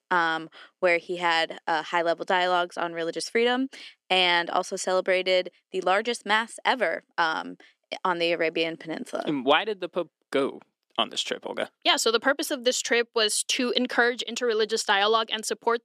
um, where he had uh, high-level dialogues on religious freedom and also celebrated the largest mass ever um, on the arabian peninsula and why did the pope go on this trip Olga. Yeah, so the purpose of this trip was to encourage interreligious dialogue and support